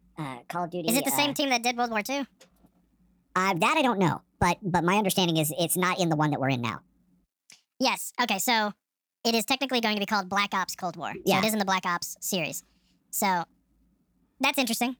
uh, Call of Duty. Is it the uh, same team that did World War II? Uh, that I don't know. But but my understanding is it's not in the one that we're in now. Yes. Okay, so it is technically going to be called Black Ops Cold War. Yeah. So it is in the Black Ops series. So that's interesting.